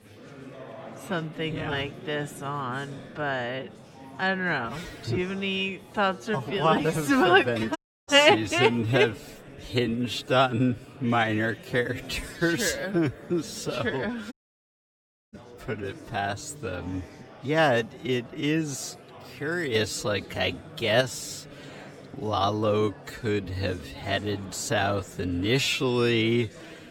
Something yeah. like this on, but I don't know. Do you have any thoughts or feelings A lot of about of events season have hinged on minor characters, true, so true. put it past them. Yeah, it, it is curious. Like I guess Lalo could have headed south initially,